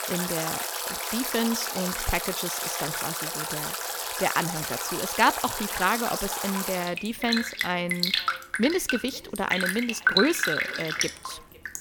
in der Defense und Packages ist dann quasi so der, der Anhang dazu. Es gab auch die Frage, ob es in der Defense ein Mindestgewicht oder eine Mindestgröße äh, gibt.